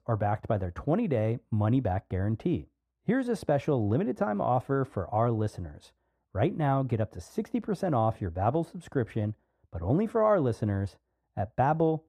are backed by their 20-day money-back guarantee. Here's a special limited-time offer for our listeners. Right now, get up to 60% off your Babel subscription, but only for our listeners, at